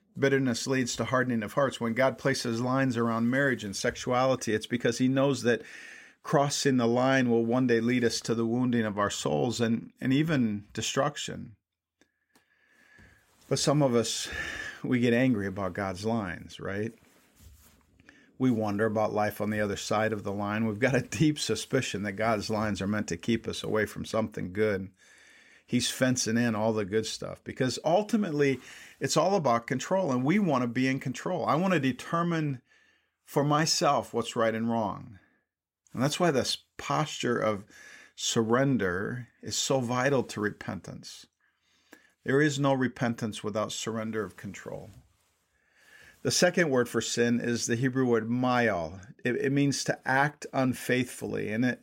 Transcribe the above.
Bitterness leads to hardening of hearts. When God places lines around marriage and sexuality, it's because He knows that. Crossing the line will one day lead us to the wounding of our souls and, and even destruction. But some of us, we get angry about God's lines, right? We wonder about life on the other side of the line. We've got a deep suspicion that God's lines are meant to keep us away from something good. He's fencing in all the good stuff because ultimately it's all about control and we want to be in control. I want to determine for myself what's right and wrong. And that's why this posture of surrender is so vital to repentance. There is no repentance without surrender of control. The second word for sin is the Hebrew word "mile." It, it means to act unfaithfully, and it,